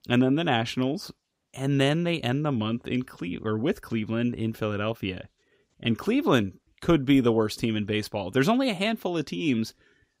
and then the nationals and then they end the month in Cle- or with cleveland in philadelphia and cleveland could be the worst team in baseball there's only a handful of teams